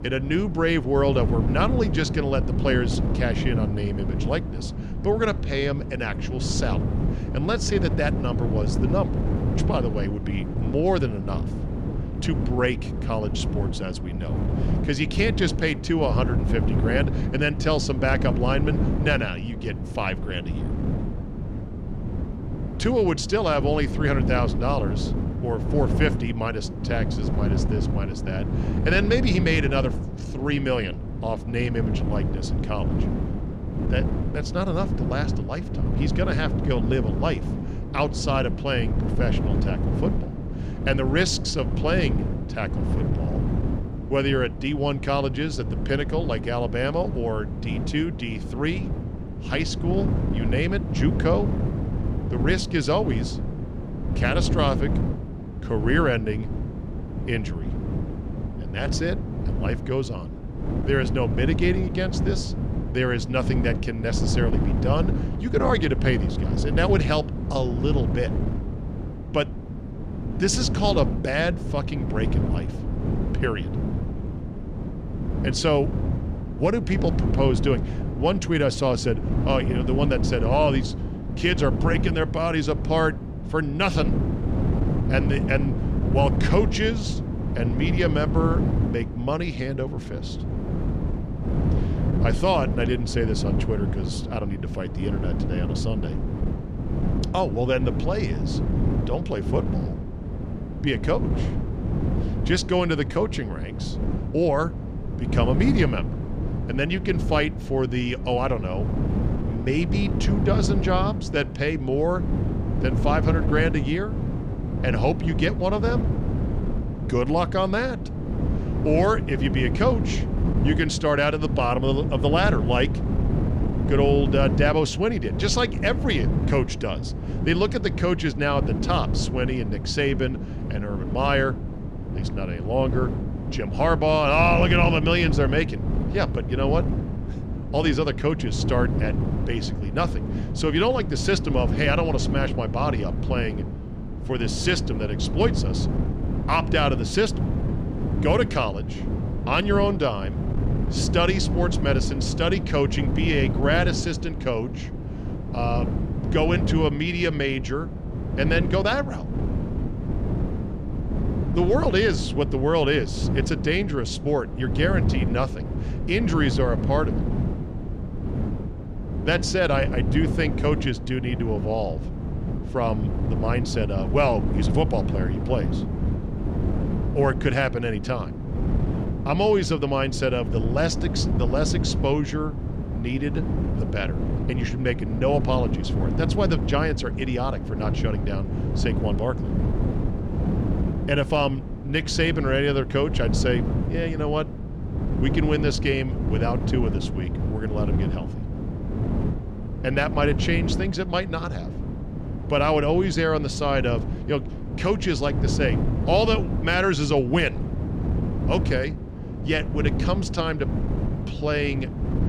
in a new brave world of we're not only just going to let the players cash in on name, image, likeness, but we're going to pay him an actual salary. And let's say that that number was the number, which by the way would be more than enough to break college sports as we know it, because you can't just pay Tua $150,000 and then tell some backup lineman, "No, nah, no, nah, you get five grand a year." Tua would still have only $300000 or $450 minus taxes minus this minus that and then maybe he made another $3 million off name image and likeness in college that, that's not enough to last a lifetime he's going to have to go live a life outside of playing professional tackle football and the risks of playing tackle football whether you're at d1 colleges at the pinnacle like alabama or d2 d3 high school you name it juco the risk is always catastrophic, career ending, injury. And that's it. And life goes on. There is no mitigating against this. There is nothing that can necessarily be done. You could argue to pay these guys, and that would help a little bit. But this is called a bad fucking break in life, period. And so, what do people propose doing? One tweet I saw said, Oh, you know, the one that said, Oh, these kids are breaking their bodies apart for nothing and the and while coaches and media member make money hand over fist my thought and I didn't say this on Twitter because I don't need to fight the internet today on a Sunday oh well then the play is don't play football be a coach just go into the coaching ranks or become a media member and then you can fight for the oh I don't know Maybe two dozen jobs that pay more than 500 grand a year, and hope you get one of them. Good luck on that. Or if you be a coach, you can start out at the bottom of the ladder, like good old uh, Dabo Swinney did, just like every coach does. They look at the coaches now at the top, Swinney and Nick Saban and Urban Meyer, at least not any longer, Jim Harbaugh. And oh, look at all the millions they're making. Yeah, but you know what? All these other coaches start at basically nothing. So if you don't like the system of, hey, I don't want to smash my body up playing for this system that exploits us, opt out of the system. Go to college on your own dime, study sports medicine, study coaching, be a grad assistant coach, uh, go into a media major, and then go that route. The world is what the world is. It's a dangerous sport. You're guaranteed nothing, injuries are a part of it. That said I, I do think coaches do need to evolve from the mindset of well he's a football player he plays or it could happen anytime. I'm always of the mindset of the less ex, the less exposure needed the better and you should make no apologies for it. That's why the Giants are idiotic for not shutting down Saquon Barkley. And if I'm um, Nick Saban or any other coach I'd say, "Yeah, you know what? We can win this game without Tua this week. We're going to let him get healthy." And that might have changed things, it might not have. But I would always err on the side of, you know, coaches like to say, all that matters is a win. Okay. Yet when it comes time to playing